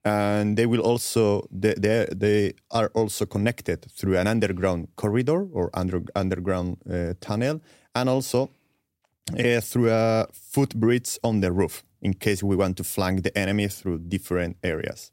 and they, will also, they, they are also connected through an underground corridor or under, underground uh, tunnel, and also uh, through a footbridge on the roof in case we want to flank the enemy through different areas.